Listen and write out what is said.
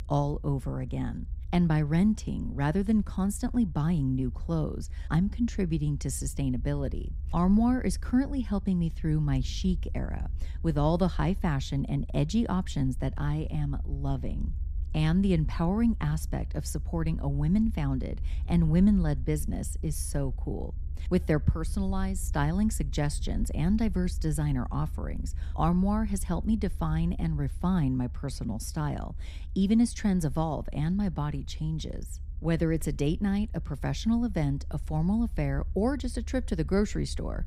all over again and by renting rather than constantly buying new clothes i'm contributing to sustainability armoire is currently helping me through my chic era with all the high fashion and edgy options that i am loving and the empowering aspect of supporting a women-founded and women-led business is so cool with their personalized styling suggestions and diverse designer offerings, Armoire has helped me define and refine my personal style, even as trends evolve and my body changes. Whether it's a date night, a professional event, a formal affair, or just a trip to the grocery store,